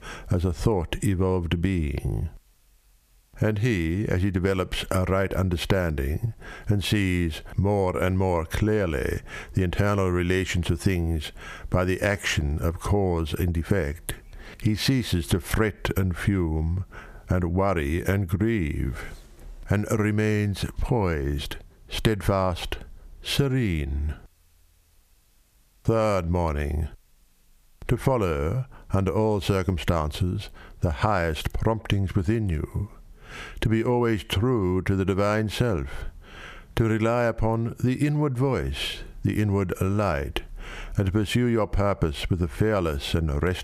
as a thought evolved being. And he, as he develops a right understanding and sees more and more clearly the internal relations of things by the action of cause and effect. He ceases to fret and fume, and worry and grieve, and remains poised, steadfast, serene. Third morning. To follow, under all circumstances, the highest promptings within you. To be always true to the divine self. To rely upon the inward voice, the inward light, and to pursue your purpose with a fearless and